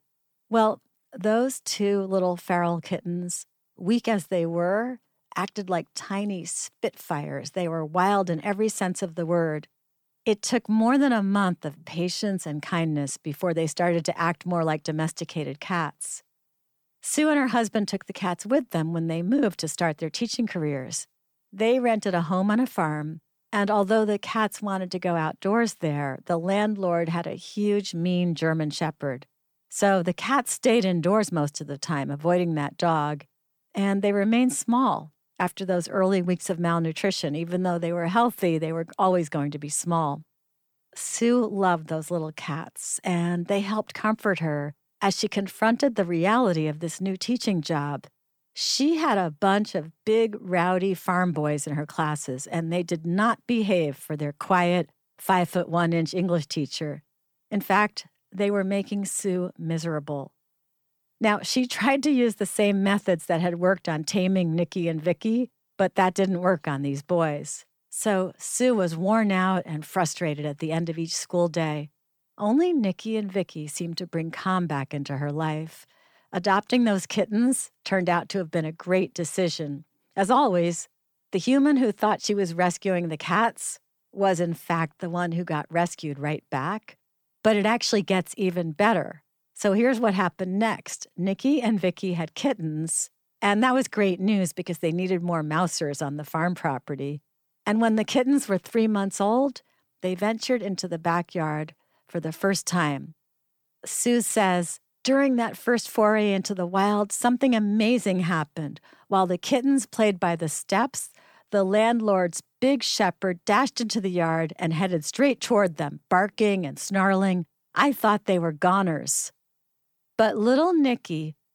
Well, those two little feral kittens, weak as they were, Acted like tiny spitfires. They were wild in every sense of the word. It took more than a month of patience and kindness before they started to act more like domesticated cats. Sue and her husband took the cats with them when they moved to start their teaching careers. They rented a home on a farm, and although the cats wanted to go outdoors there, the landlord had a huge, mean German shepherd. So the cats stayed indoors most of the time, avoiding that dog, and they remained small. After those early weeks of malnutrition, even though they were healthy, they were always going to be small. Sue loved those little cats, and they helped comfort her as she confronted the reality of this new teaching job. She had a bunch of big, rowdy farm boys in her classes, and they did not behave for their quiet, five foot one inch English teacher. In fact, they were making Sue miserable. Now she tried to use the same methods that had worked on taming Nikki and Vicky, but that didn't work on these boys. So Sue was worn out and frustrated at the end of each school day. Only Nikki and Vicky seemed to bring calm back into her life. Adopting those kittens turned out to have been a great decision. As always, the human who thought she was rescuing the cats was in fact the one who got rescued right back. But it actually gets even better. So here's what happened next. Nikki and Vicky had kittens, and that was great news because they needed more mousers on the farm property. And when the kittens were 3 months old, they ventured into the backyard for the first time. Sue says, "During that first foray into the wild, something amazing happened. While the kittens played by the steps, the landlord's big shepherd dashed into the yard and headed straight toward them, barking and snarling. I thought they were goners." But little Nikki,